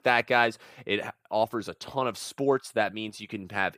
that, guys. It offers a ton of sports. That means you can have